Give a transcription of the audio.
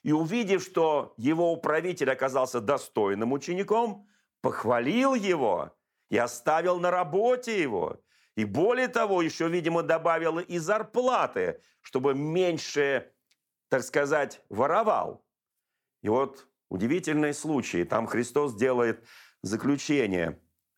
и увидев, что его управитель оказался достойным учеником, похвалил его и оставил на работе его. И более того, еще, видимо, добавила и зарплаты, чтобы меньше, так сказать, воровал. И вот удивительный случай. Там Христос делает заключение.